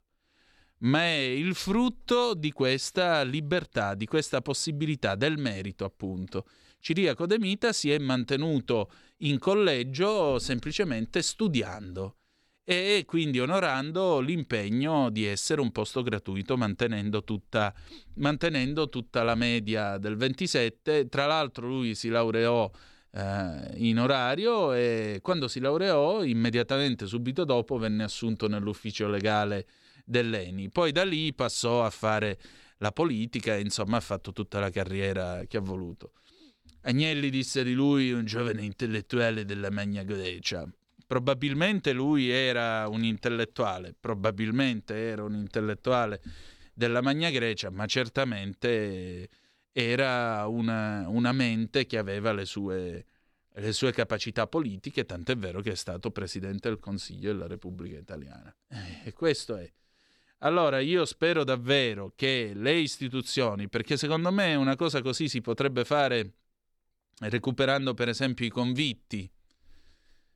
Ma è il frutto di questa libertà, di questa possibilità del merito, appunto. Ciriaco Demita si è mantenuto in collegio semplicemente studiando e quindi onorando l'impegno di essere un posto gratuito mantenendo tutta, mantenendo tutta la media del 27 tra l'altro lui si laureò eh, in orario e quando si laureò immediatamente subito dopo venne assunto nell'ufficio legale dell'ENI poi da lì passò a fare la politica e insomma ha fatto tutta la carriera che ha voluto Agnelli disse di lui un giovane intellettuale della magna grecia Probabilmente lui era un intellettuale, probabilmente era un intellettuale della Magna Grecia, ma certamente era una, una mente che aveva le sue, le sue capacità politiche. Tant'è vero che è stato presidente del Consiglio della Repubblica Italiana. E eh, questo è allora io spero davvero che le istituzioni. Perché secondo me, una cosa così si potrebbe fare recuperando per esempio i convitti.